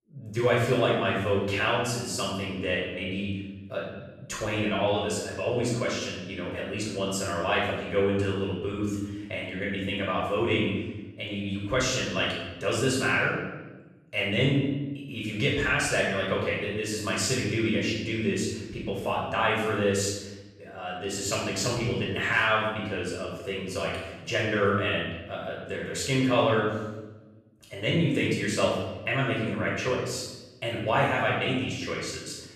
Do I feel like my vote counts is something that maybe uh, Twain and all of us have always questioned? You know, at least once in our life, like you go into the little booth and you're going to be thinking about voting, and you you question like, does this matter? And then if you get past that, and you're like, okay, th- this is my civic duty. I should do this. People fought and died for this. Uh, this is something some people didn't have because of things like gender and uh, their their skin color and then you think to yourself am i making the right choice and why have i made these choices